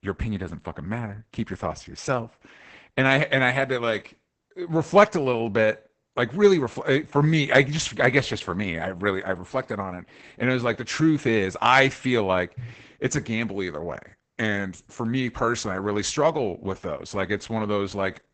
Your opinion doesn't fucking matter. Keep your thoughts to yourself. And I and I had to like. Reflect a little bit, like really reflect. For me, I just, I guess, just for me, I really, I reflected on it, and it was like the truth is, I feel like it's a gamble either way. And for me personally, I really struggle with those. Like, it's one of those, like,